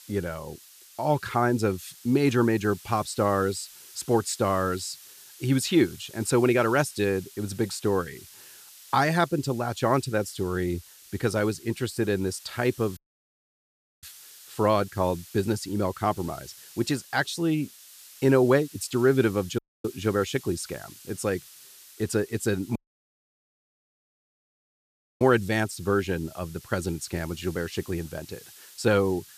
you know all kinds of major major pop stars sports stars he was huge and so when he got arrested it was a big story i happened to latch on to that story because i was interested in this type of fraud called business email compromise which is actually in a way it's derivative of Jobert schickley scam it's like it's a it's a more advanced version of the president scam, which Gilbert Shickley invented. So